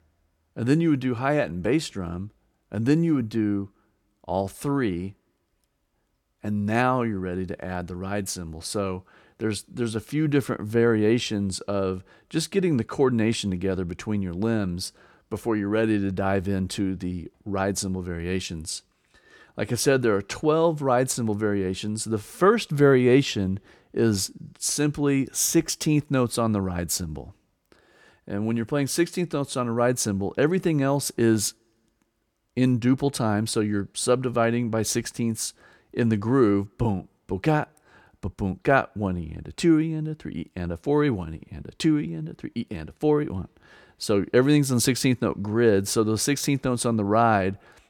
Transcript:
and then you would do hi hat and bass drum and then you would do all three and now you're ready to add the ride cymbal so there's there's a few different variations of just getting the coordination together between your limbs before you're ready to dive into the ride cymbal variations like i said there are 12 ride cymbal variations the first variation is simply 16th notes on the ride cymbal and when you're playing sixteenth notes on a ride cymbal, everything else is in duple time, so you're subdividing by 16ths in the groove, boom boom got one e and a two e and a three e and a four e one e and a two e and a three e and a four e one. So everything's on the 16th note grid. so those sixteenth notes on the ride,